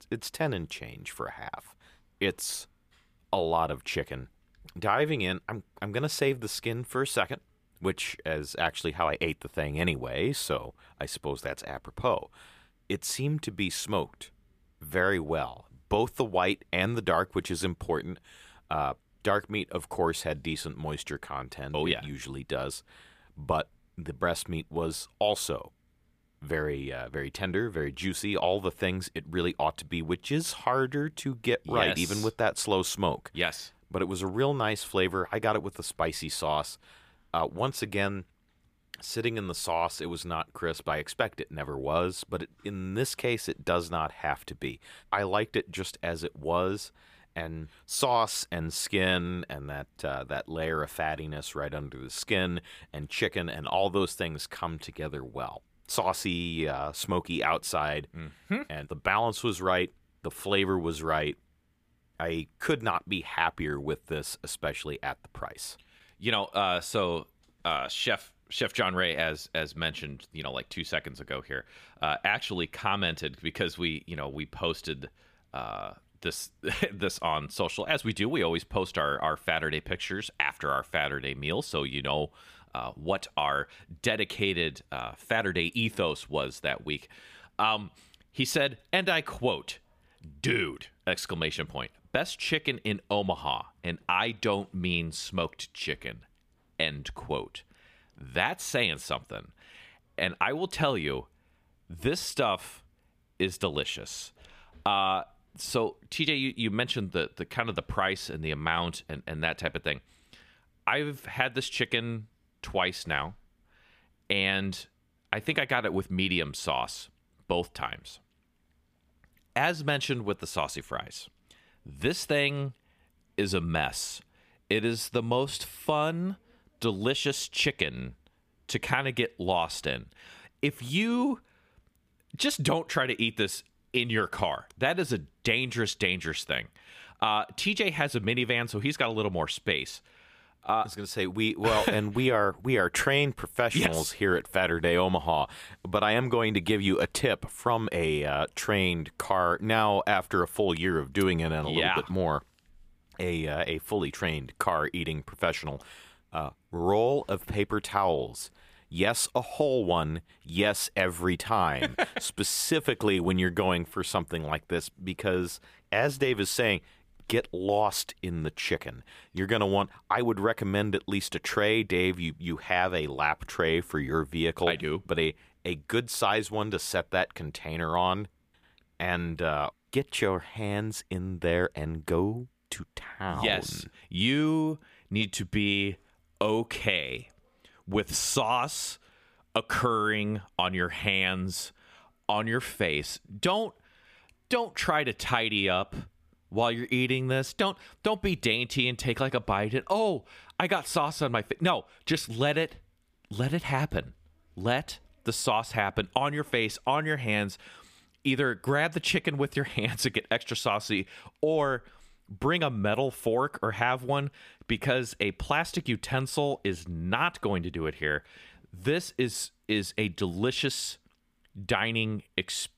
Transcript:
it's 10 and change for a half. It's a lot of chicken. Diving in, I'm I'm gonna save the skin for a second, which is actually how I ate the thing anyway. So I suppose that's apropos. It seemed to be smoked very well, both the white and the dark, which is important. Uh, dark meat, of course, had decent moisture content. Oh yeah, it usually does. But the breast meat was also. Very uh, very tender, very juicy, all the things it really ought to be, which is harder to get yes. right even with that slow smoke. Yes, but it was a real nice flavor. I got it with the spicy sauce. Uh, once again, sitting in the sauce it was not crisp. I expect it never was, but it, in this case it does not have to be. I liked it just as it was and sauce and skin and that uh, that layer of fattiness right under the skin and chicken and all those things come together well saucy uh smoky outside mm-hmm. and the balance was right the flavor was right i could not be happier with this especially at the price you know uh so uh chef chef john ray as as mentioned you know like two seconds ago here uh actually commented because we you know we posted uh this this on social as we do we always post our our fatter Day pictures after our fatter Day meal so you know uh, what our dedicated uh Fatter Day ethos was that week um, he said and I quote dude exclamation point best chicken in Omaha and I don't mean smoked chicken end quote that's saying something and I will tell you this stuff is delicious uh so TJ you, you mentioned the the kind of the price and the amount and and that type of thing I've had this chicken. Twice now, and I think I got it with medium sauce both times. As mentioned with the saucy fries, this thing is a mess. It is the most fun, delicious chicken to kind of get lost in. If you just don't try to eat this in your car, that is a dangerous, dangerous thing. Uh, TJ has a minivan, so he's got a little more space. Uh, I was going to say we well, and we are we are trained professionals yes. here at Fatterday, Omaha. But I am going to give you a tip from a uh, trained car. Now, after a full year of doing it and a yeah. little bit more, a, uh, a fully trained car eating professional uh, roll of paper towels. Yes, a whole one. Yes, every time, specifically when you're going for something like this, because as Dave is saying. Get lost in the chicken. You're gonna want. I would recommend at least a tray, Dave. You you have a lap tray for your vehicle. I do, but a a good size one to set that container on, and uh, get your hands in there and go to town. Yes, you need to be okay with sauce occurring on your hands, on your face. Don't don't try to tidy up while you're eating this don't don't be dainty and take like a bite and oh i got sauce on my face no just let it let it happen let the sauce happen on your face on your hands either grab the chicken with your hands to get extra saucy or bring a metal fork or have one because a plastic utensil is not going to do it here this is is a delicious dining